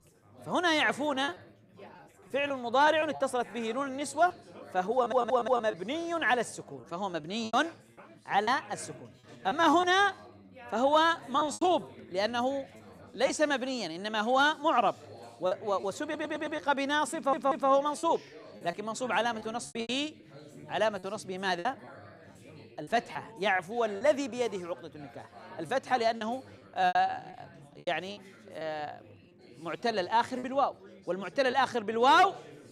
فهنا يعفون فعل مضارع اتصلت به نون النسوة فهو مبني على السكون فهو مبني على السكون اما هنا فهو منصوب لانه ليس مبنيا انما هو معرب وسبق بناصب فهو منصوب لكن منصوب علامه نصبه علامه نصبه ماذا؟ الفتحه يعفو الذي بيده عقده النكاح الفتحه لانه يعني معتل الاخر بالواو والمعتل الاخر بالواو